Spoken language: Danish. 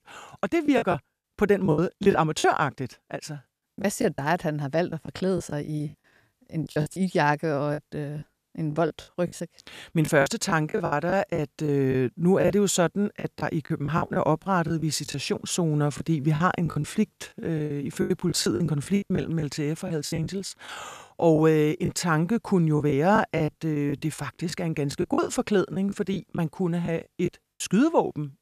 Og det virker på den måde lidt amatøragtigt. Altså. Hvad siger dig, at han har valgt at forklæde sig i en Just Eat-jakke og et... Øh en voldt rygsæk? Min første tanke var, der, at øh, nu er det jo sådan, at der i København er oprettet visitationszoner, fordi vi har en konflikt øh, ifølge politiet, en konflikt mellem LTF og Hells Angels. Og øh, en tanke kunne jo være, at øh, det faktisk er en ganske god forklædning, fordi man kunne have et skydevåben